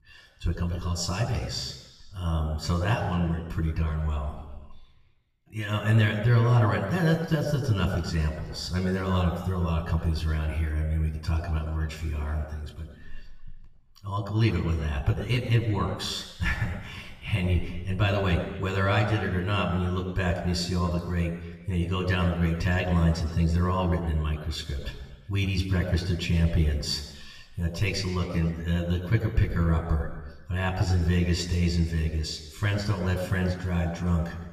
to a company called cybase um, so that one worked pretty darn well you know and there there are a lot of that, that's that's enough examples I mean there are a lot of there are a lot of companies around here I mean we could talk about merge VR and things but I'll leave it with that, but it, it works. and you, and by the way, whether I did it or not, when you look back and you see all the great, you know, you go down the great taglines and things, they're all written in Microscript. Wheaties breakfast of champions. You know, it takes a look in uh, the quicker picker upper. What happens in Vegas stays in Vegas. Friends don't let friends drive drunk.